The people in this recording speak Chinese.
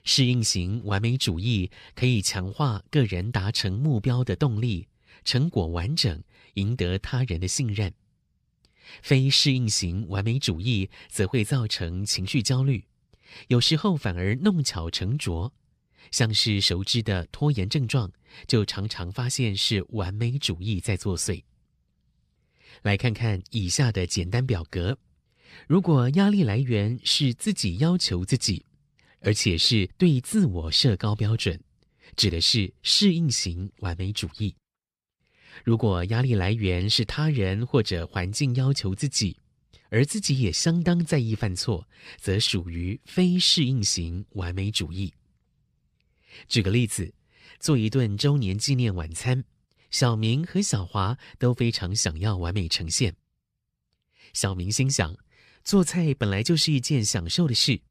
适应型完美主义可以强化个人达成目标的动力，成果完整，赢得他人的信任；非适应型完美主义则会造成情绪焦虑，有时候反而弄巧成拙，像是熟知的拖延症状，就常常发现是完美主义在作祟。来看看以下的简单表格：如果压力来源是自己要求自己。而且是对自我设高标准，指的是适应型完美主义。如果压力来源是他人或者环境要求自己，而自己也相当在意犯错，则属于非适应型完美主义。举个例子，做一顿周年纪念晚餐，小明和小华都非常想要完美呈现。小明心想，做菜本来就是一件享受的事。